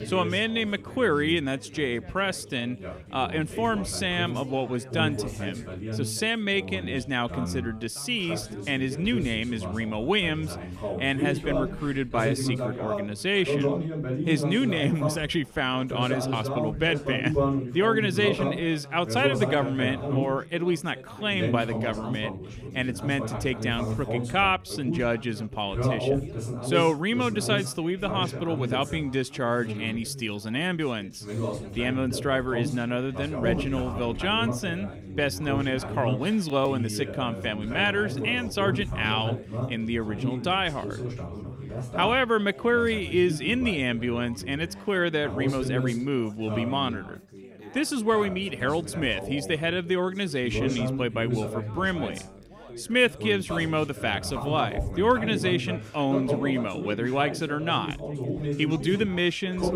So a man named McQuarrie, and that's J.A. Preston, uh, informs Sam of what was done to him so sam macon is now considered deceased and his new name is remo williams and has been recruited by a secret organization his new name was actually found on his hospital bedpan the organization is outside of the government or at least not claimed by the government and it's meant to take down crooked cops and judges and politicians so remo decides to leave the hospital without being discharged and he steals an ambulance the ambulance driver is none other than reginald Johnson best known as Carl Winslow in the sitcom Family Matters and Sergeant Al in the original Die Hard. However, McQuarrie is in the ambulance, and it's clear that Remo's every move will be monitored. This is where we meet Harold Smith. He's the head of the organization, and he's played by Wilford Brimley. Smith gives Remo the facts of life. The organization owns Remo, whether he likes it or not. He will do the missions